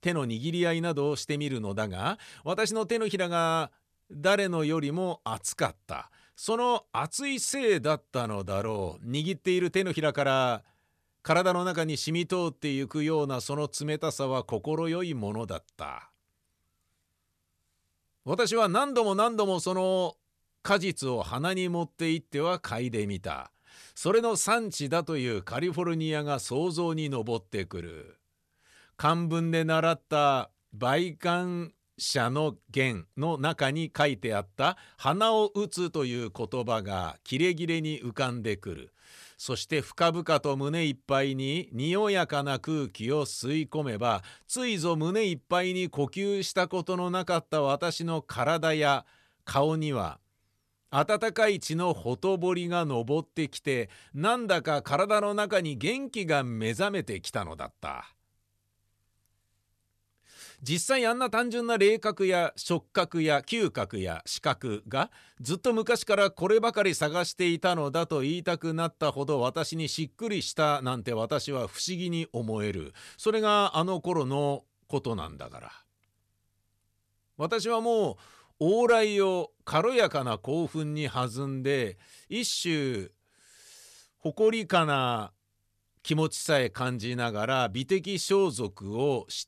の握り合いなどをしてみるのだが私の手のひらが誰のよりも熱かったその熱いせいだったのだろう握っている手のひらから体の中に染み通っていくようなその冷たさは心よいものだった私は何度も何度もその果実を鼻に持って行っては嗅いでみたそれの産地だというカリフォルニアが想像に上ってくる。漢文で習った「売感者の言の中に書いてあった「鼻を打つ」という言葉が切れ切れに浮かんでくる。そして深々と胸いっぱいににおやかな空気を吸い込めばついぞ胸いっぱいに呼吸したことのなかった私の体や顔には。温かい血のほとぼりが昇ってきてなんだか体の中に元気が目覚めてきたのだった実際あんな単純な霊覚や触覚や嗅覚や視覚がずっと昔からこればかり探していたのだと言いたくなったほど私にしっくりしたなんて私は不思議に思えるそれがあの頃のことなんだから私はもう往来を軽やかな興奮に弾んで一種誇りかな気持ちさえ感じながら美的装束をし